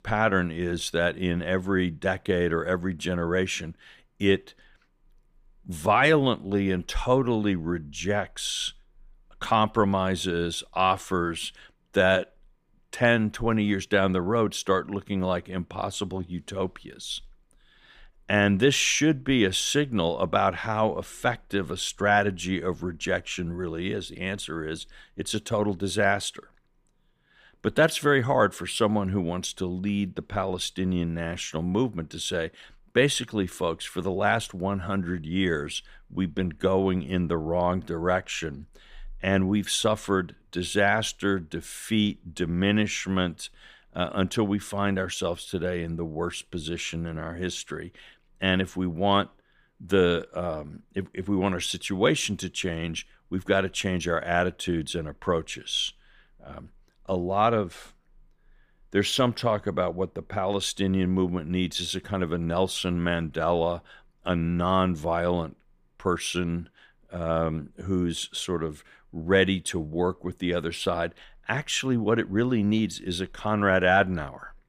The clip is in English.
pattern is that in every decade or every generation, it violently and totally rejects compromises, offers that 10, 20 years down the road start looking like impossible utopias. And this should be a signal about how effective a strategy of rejection really is. The answer is it's a total disaster. But that's very hard for someone who wants to lead the Palestinian national movement to say. Basically, folks, for the last 100 years, we've been going in the wrong direction, and we've suffered disaster, defeat, diminishment, uh, until we find ourselves today in the worst position in our history. And if we want the um, if, if we want our situation to change, we've got to change our attitudes and approaches. Um, a lot of there's some talk about what the Palestinian movement needs is a kind of a Nelson Mandela, a nonviolent person um, who's sort of ready to work with the other side. Actually, what it really needs is a Conrad Adenauer,